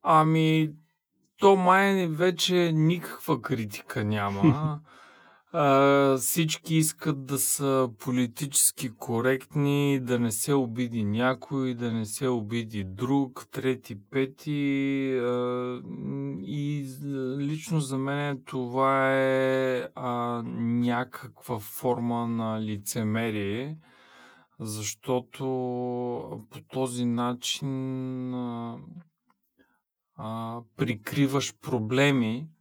Ами, то май вече никаква критика няма. А, всички искат да са политически коректни, да не се обиди някой, да не се обиди друг, трети, пети. А, и лично за мен това е а, някаква форма на лицемерие, защото по този начин а, а, прикриваш проблеми